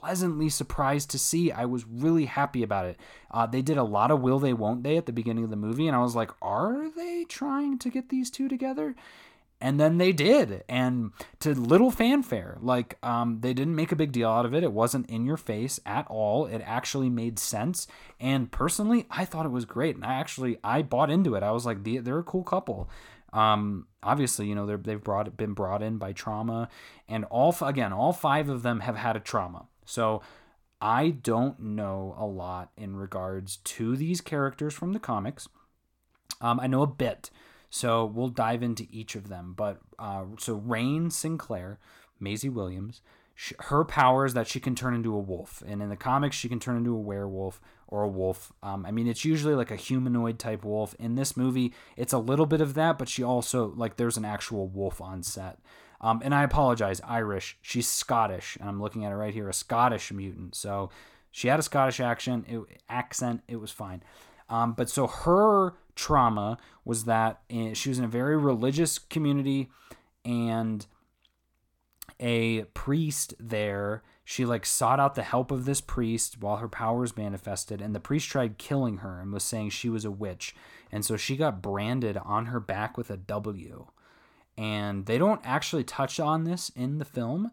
surprised to see. I was really happy about it. Uh, they did a lot of will they won't they at the beginning of the movie and I was like are they trying to get these two together And then they did and to little fanfare like um, they didn't make a big deal out of it. It wasn't in your face at all. it actually made sense and personally I thought it was great and I actually I bought into it. I was like they're a cool couple. Um. Obviously, you know they've they've brought been brought in by trauma, and all again, all five of them have had a trauma. So I don't know a lot in regards to these characters from the comics. Um, I know a bit, so we'll dive into each of them. But uh, so Rain Sinclair, Maisie Williams. Her powers that she can turn into a wolf, and in the comics she can turn into a werewolf or a wolf. Um, I mean, it's usually like a humanoid type wolf. In this movie, it's a little bit of that, but she also like there's an actual wolf on set. Um, and I apologize, Irish. She's Scottish, and I'm looking at it right here, a Scottish mutant. So she had a Scottish action it, accent. It was fine. Um, but so her trauma was that she was in a very religious community, and a priest there she like sought out the help of this priest while her powers manifested and the priest tried killing her and was saying she was a witch and so she got branded on her back with a w and they don't actually touch on this in the film